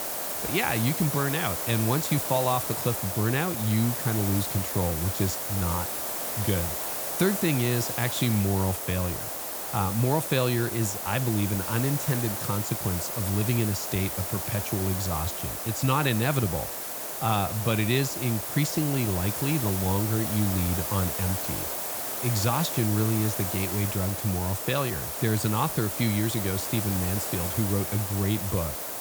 But yeah, you can burn out. And once you fall off the cliff of burnout, you kind of lose control, which is not good. Third thing is actually moral failure. Uh, moral failure is, I believe, an unintended consequence of living in a state of perpetual exhaustion. It's not inevitable, uh, but it is increasingly likely the longer you lead on empty. Exhaustion really is the gateway drug to moral failure. There's an author a few years ago, Stephen Mansfield, who wrote a great book